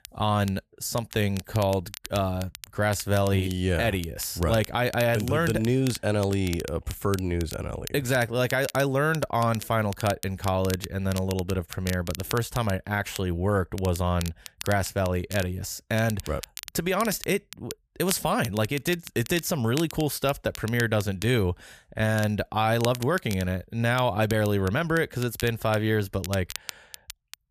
on something called uh. Grass Valley yeah, Edius. Right. Like, I, I had the, learned. The news NLE, uh, preferred news NLE. Exactly. Like, I, I learned on Final Cut in college and then a little bit of Premiere, but the first time I actually worked was on Grass Valley Edius. And right. to be honest, it it was fine. Like, it did, it did some really cool stuff that Premiere doesn't do. And I loved working in it. Now I barely remember it because it's been five years, but like.